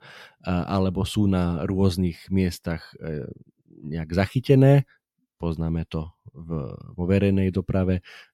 alebo sú na rôznych miestach nejak zachytené, poznáme to v vo verejnej doprave,